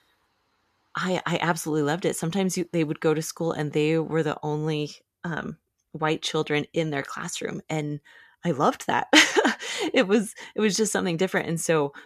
I, I absolutely loved it. Sometimes you, they would go to school and they were the only um, white children in their classroom, and I loved that. it was it was just something different, and so